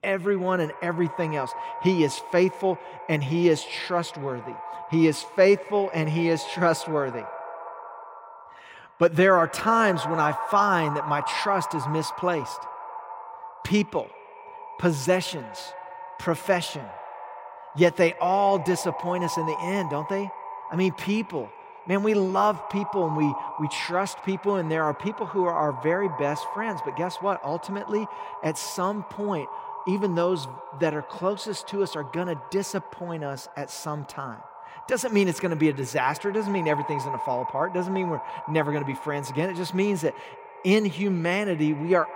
everyone and everything else. He is faithful and He is trustworthy. He is faithful and He is trustworthy. But there are times when I find that my trust is misplaced. People, possessions, profession, yet they all disappoint us in the end, don't they? I mean, people, man, we love people and we, we trust people, and there are people who are our very best friends. But guess what? Ultimately, at some point, even those that are closest to us are gonna disappoint us at some time doesn't mean it's going to be a disaster it doesn't mean everything's going to fall apart it doesn't mean we're never going to be friends again it just means that in humanity we are